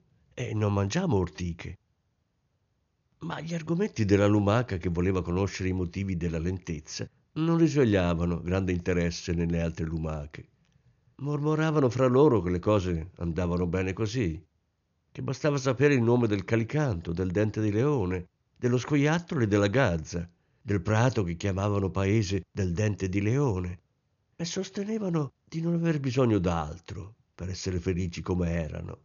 e non mangiamo ortiche. Ma gli argomenti della lumaca che voleva conoscere i motivi della lentezza non risvegliavano grande interesse nelle altre lumache. Mormoravano fra loro che le cose andavano bene così, che bastava sapere il nome del calicanto, del dente di leone, dello scoiattolo e della gazza del prato che chiamavano paese del dente di leone e sostenevano di non aver bisogno d'altro per essere felici come erano,